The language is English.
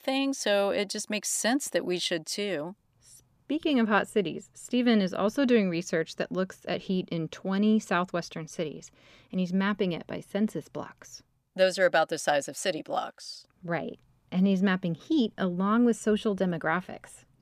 thing, so it just makes sense that we should too. Speaking of hot cities, Stephen is also doing research that looks at heat in 20 southwestern cities, and he's mapping it by census blocks. Those are about the size of city blocks. Right. And he's mapping heat along with social demographics.